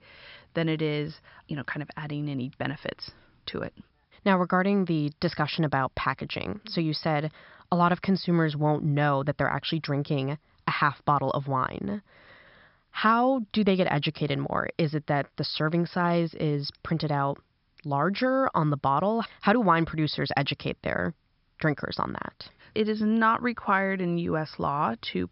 than it is, you know, kind of adding any benefits to it now, regarding the discussion about packaging, so you said a lot of consumers won't know that they're actually drinking a half bottle of wine. How do they get educated more? Is it that the serving size is printed out larger on the bottle? How do wine producers educate their drinkers on that? It is not required in u s. law to